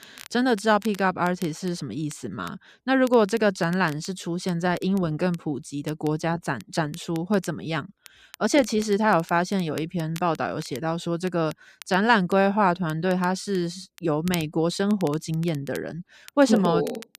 ，真的知道 pick up artist 是什么意思吗？那如果这个展览是出现在英文更普及的国家展展出，会怎么样？而且其实他有发现有一篇报道有写到说，这个展览规划团队他是有美国生活经验的人，为什么